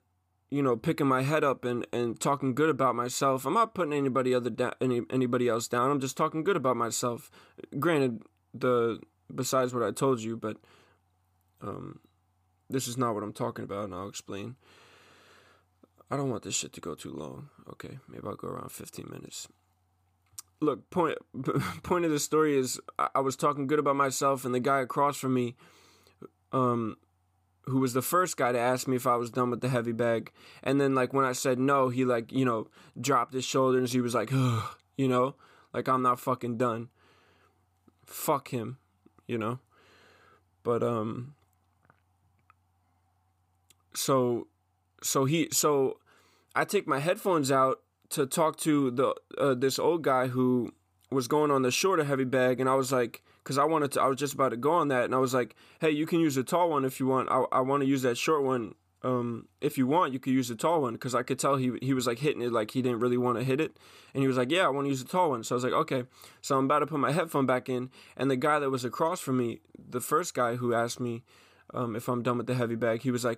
you know picking my head up and and talking good about myself i'm not putting anybody other da- any anybody else down i'm just talking good about myself granted the besides what i told you but um this is not what i'm talking about and i'll explain i don't want this shit to go too long okay maybe i'll go around 15 minutes Look, point point of the story is I was talking good about myself and the guy across from me um, who was the first guy to ask me if I was done with the heavy bag and then like when I said no, he like, you know, dropped his shoulders. He was like, Ugh, you know, like I'm not fucking done. Fuck him, you know. But um so so he so I take my headphones out to talk to the uh, this old guy who was going on the shorter heavy bag, and I was like, because I wanted to, I was just about to go on that, and I was like, hey, you can use the tall one if you want. I I want to use that short one. Um, if you want, you could use the tall one because I could tell he he was like hitting it like he didn't really want to hit it, and he was like, yeah, I want to use the tall one. So I was like, okay. So I'm about to put my headphone back in, and the guy that was across from me, the first guy who asked me, um, if I'm done with the heavy bag, he was